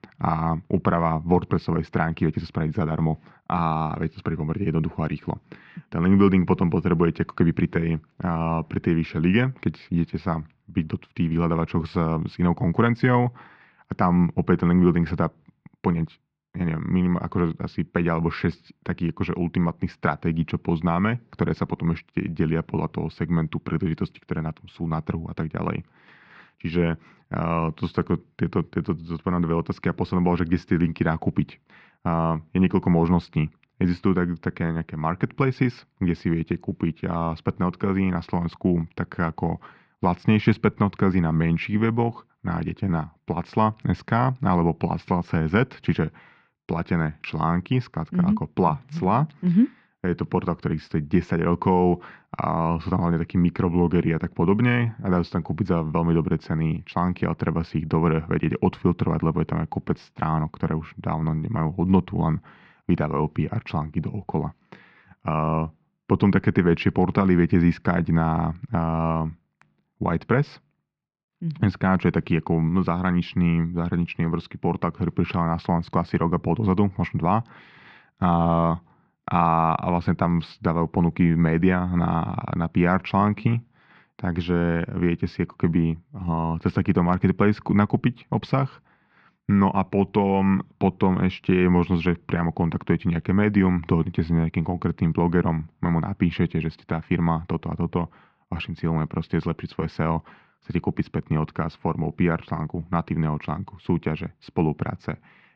a úprava WordPressovej stránky, viete sa spraviť zadarmo a viete sa spraviť pomerne jednoducho a rýchlo. Ten link building potom potrebujete ako keby pri tej, uh, pri tej vyššej lige, keď idete sa byť v tých vyhľadávačoch s, s inou konkurenciou a tam opäť ten link building sa dá poniať ja neviem, minim, akože asi 5 alebo 6 takých akože ultimátnych stratégií, čo poznáme, ktoré sa potom ešte delia podľa toho segmentu príležitosti, ktoré na tom sú na trhu a tak ďalej. Čiže uh, to sú tako, tieto, tieto, tieto, dve otázky a posledné bolo, že kde si tie linky dá kúpiť. Uh, je niekoľko možností. Existujú tak, také nejaké marketplaces, kde si viete kúpiť a spätné odkazy na Slovensku, také ako lacnejšie spätné odkazy na menších weboch nájdete na placla.sk alebo placla.cz, čiže platené články, skratka mm-hmm. ako placla. Mm-hmm. Je to portál, ktorý ste 10 rokov a sú tam hlavne takí mikroblogery a tak podobne a dá sa tam kúpiť za veľmi dobre ceny články, ale treba si ich dobre vedieť odfiltrovať, lebo je tam aj kopec stránok, ktoré už dávno nemajú hodnotu, len vydávajú PR články dookola. Uh, potom také tie väčšie portály viete získať na uh, Whitepress. Mhm. čo je taký ako, no, zahraničný, zahraničný obrovský portál, ktorý prišiel na Slovensku asi rok a pol dozadu, možno dva. Uh, a vlastne tam dávajú ponuky média na, na PR články, takže viete si ako keby uh, cez takýto marketplace ku, nakúpiť obsah. No a potom, potom ešte je možnosť, že priamo kontaktujete nejaké médium, dohodnite sa nejakým konkrétnym blogerom, mu napíšete, že ste tá firma, toto a toto, vašim cieľom je proste zlepšiť svoje SEO, chcete kúpiť spätný odkaz formou PR článku, natívneho článku, súťaže, spolupráce,